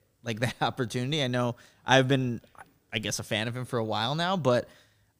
like that opportunity i know i've been i guess a fan of him for a while now but